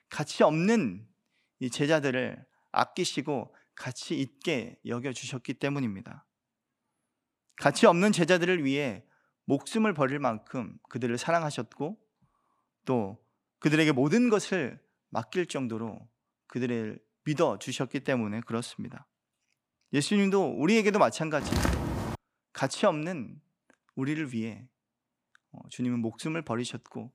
가치 없는 제자들을 아끼시고 가치 있게 여겨 주셨기 때문입니다. 가치 없는 제자들을 위해 목숨을 버릴 만큼 그들을 사랑하셨고 또 그들에게 모든 것을 맡길 정도로 그들을 믿어 주셨기 때문에 그렇습니다. 예수님도 우리에게도 마찬가지예요. 가치 없는 우리를 위해 주님은 목숨을 버리셨고,